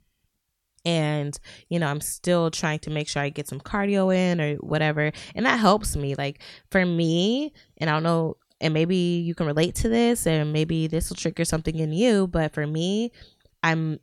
and you know i'm still trying to make sure i get some cardio in or whatever and that helps me like for me and i don't know and maybe you can relate to this and maybe this will trigger something in you but for me i'm